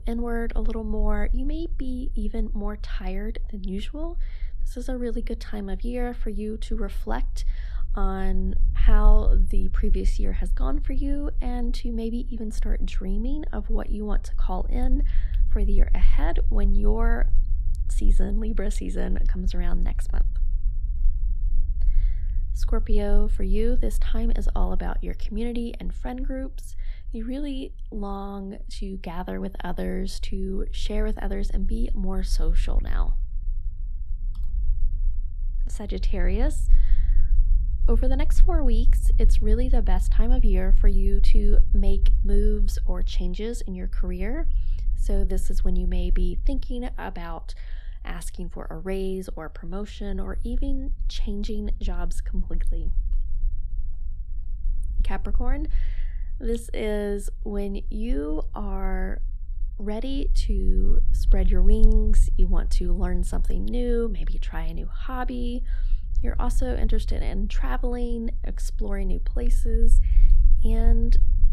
inward a little more, you may be even more tired than usual. This is a really good time of year for you to reflect on how the previous year has gone for you and to maybe even start dreaming of what you want to call in for the year ahead when your season, Libra season, comes around next month. Scorpio, for you, this time is all about your community and friend groups. You really long to gather with others, to share with others, and be more social now. Sagittarius, over the next four weeks, it's really the best time of year for you to make moves or changes in your career. So, this is when you may be thinking about asking for a raise or a promotion or even changing jobs completely. Capricorn, this is when you are ready to spread your wings. You want to learn something new, maybe try a new hobby. You're also interested in traveling, exploring new places, and